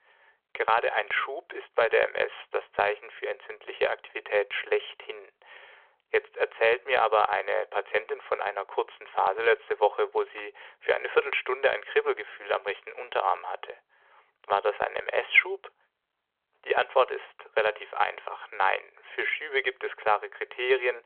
Gerade ein Schub ist bei der MS das Zeichen für entzündliche Aktivität schlechthin. Jetzt erzählt mir aber eine Patientin von einer kurzen Phase letzte Woche, wo sie für eine Viertelstunde ein Kribbelgefühl am rechten Unterarm hatte. War das ein MS-Schub? Die Antwort ist relativ einfach: Nein. Für Schübe gibt es klare Kriterien,